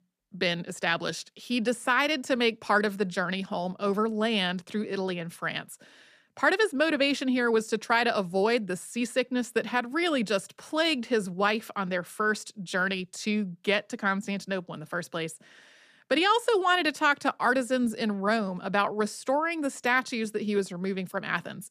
been established. He decided to make part of the journey home over land through Italy and France part of his motivation here was to try to avoid the seasickness that had really just plagued his wife on their first journey to get to constantinople in the first place but he also wanted to talk to artisans in rome about restoring the statues that he was removing from athens